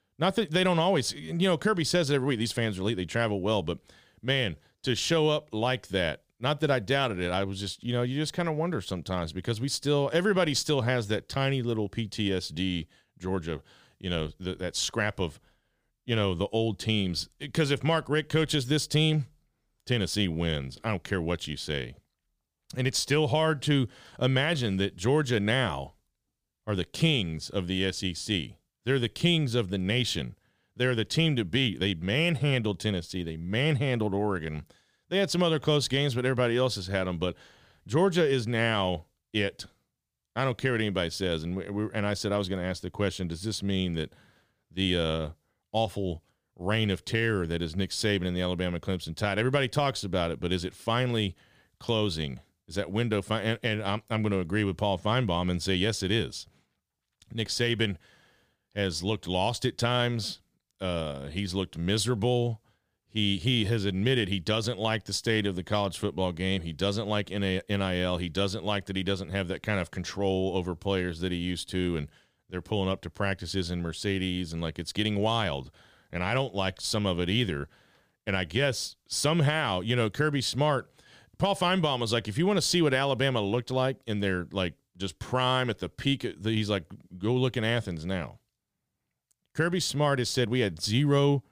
not that they don't always. You know, Kirby says it every week these fans are late. They travel well, but man. To show up like that. Not that I doubted it. I was just, you know, you just kind of wonder sometimes because we still, everybody still has that tiny little PTSD, Georgia, you know, the, that scrap of, you know, the old teams. Because if Mark Rick coaches this team, Tennessee wins. I don't care what you say. And it's still hard to imagine that Georgia now are the kings of the SEC, they're the kings of the nation they're the team to beat. they manhandled tennessee. they manhandled oregon. they had some other close games, but everybody else has had them. but georgia is now it. i don't care what anybody says. and we, we, and i said i was going to ask the question, does this mean that the uh, awful reign of terror that is nick saban in the alabama clemson tie, everybody talks about it, but is it finally closing? is that window fine? and, and I'm, I'm going to agree with paul feinbaum and say yes it is. nick saban has looked lost at times. Uh, he's looked miserable. He he has admitted he doesn't like the state of the college football game. He doesn't like NIL. He doesn't like that he doesn't have that kind of control over players that he used to. And they're pulling up to practices in Mercedes and like it's getting wild. And I don't like some of it either. And I guess somehow, you know, Kirby Smart, Paul Feinbaum was like, if you want to see what Alabama looked like in their like just prime at the peak, he's like, go look in Athens now. Kirby Smart has said we had zero